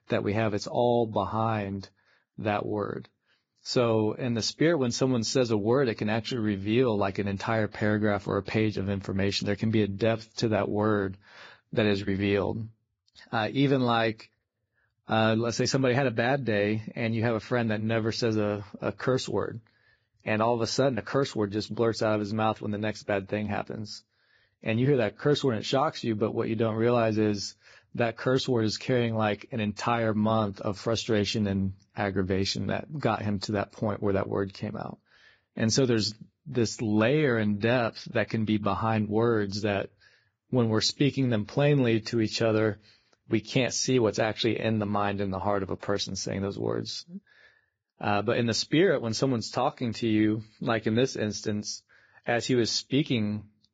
that we have, it's all behind that word. So, in the spirit, when someone says a word, it can actually reveal like an entire paragraph or a page of information. There can be a depth to that word that is revealed. Uh, even like, uh, let's say somebody had a bad day, and you have a friend that never says a, a curse word, and all of a sudden, a curse word just blurts out of his mouth when the next bad thing happens. And you hear that curse word and it shocks you, but what you don't realize is that curse word is carrying like an entire month of frustration and aggravation that got him to that point where that word came out. And so there's this layer and depth that can be behind words that when we're speaking them plainly to each other, we can't see what's actually in the mind and the heart of a person saying those words. Uh, But in the spirit, when someone's talking to you, like in this instance, as he was speaking,